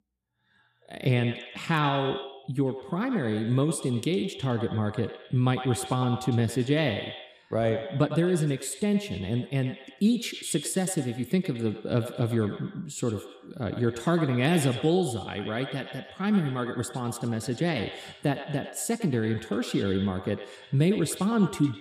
and how your primary, most engaged target market might respond to message A. Right. But there is an extension, and, and each successive, if you think of the of of your sort of uh, you're targeting as a bullseye, right? That, that primary market responds to message a that, that secondary and tertiary market may respond to